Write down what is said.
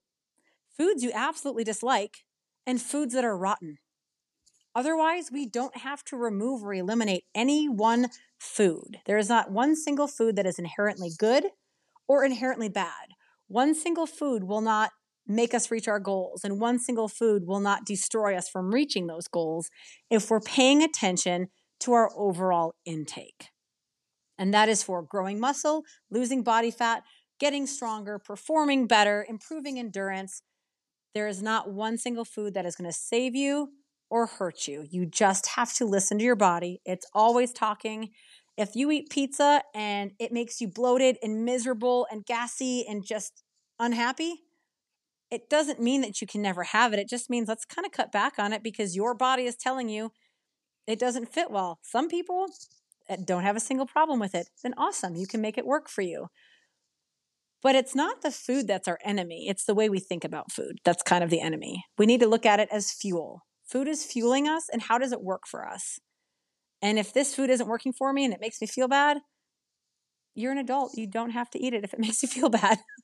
foods you absolutely dislike and foods that are rotten otherwise we don't have to remove or eliminate any one food there is not one single food that is inherently good or inherently bad one single food will not Make us reach our goals, and one single food will not destroy us from reaching those goals if we're paying attention to our overall intake. And that is for growing muscle, losing body fat, getting stronger, performing better, improving endurance. There is not one single food that is going to save you or hurt you. You just have to listen to your body. It's always talking. If you eat pizza and it makes you bloated and miserable and gassy and just unhappy, it doesn't mean that you can never have it. It just means let's kind of cut back on it because your body is telling you it doesn't fit well. Some people don't have a single problem with it. Then awesome, you can make it work for you. But it's not the food that's our enemy. It's the way we think about food that's kind of the enemy. We need to look at it as fuel. Food is fueling us, and how does it work for us? And if this food isn't working for me and it makes me feel bad, you're an adult. You don't have to eat it if it makes you feel bad.